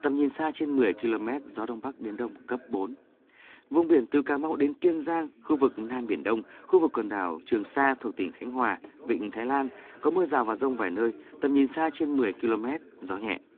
tầm nhìn xa trên 10 km, gió đông bắc đến đông cấp 4. Vùng biển từ Cà Mau đến Kiên Giang, khu vực Nam Biển Đông, khu vực quần đảo Trường Sa thuộc tỉnh Khánh Hòa, Vịnh Thái Lan, có mưa rào và rông vài nơi, tầm nhìn xa trên 10 km, gió nhẹ